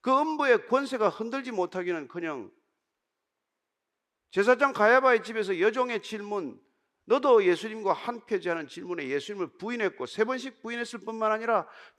그 음부의 권세가 흔들지 못하기는 그냥 제사장 가야바의 집에서 여종의 질문, 너도 예수님과 함께 지하는 질문에 예수님을 부인했고 세 번씩 부인했을 뿐만 아니라